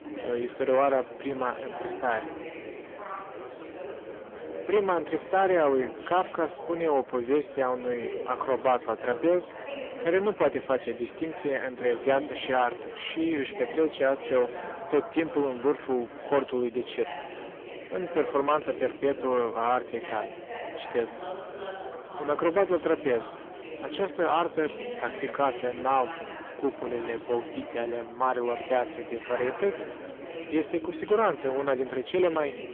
istorioara Prima Întristare? Prima întristare a lui Kafka spune o poveste a unui acrobat la trapez care nu poate face distinție între viață și artă, și își petrece astfel tot timpul în vârful cortului de circ, în performanța perpetuă a artei sale. Citez: Un acrobat la trapez. Această artă, practicată înalt în cupolele boltite ale marilor teatre de varietăți este cu siguranță una dintre cele mai